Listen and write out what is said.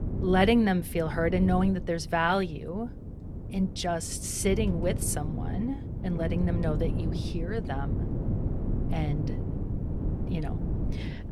letting them feel hurt and knowing that there's value in just sitting with someone and letting them know that you hear them and you know